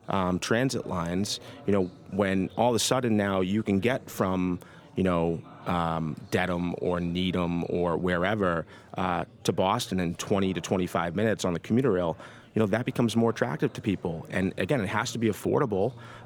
transit lines, you know, when all of a sudden now you can get from, you know, um dedham or needham or wherever uh to boston in 20 to 25 minutes on the commuter rail you know that becomes more attractive to people. And again, it has to be affordable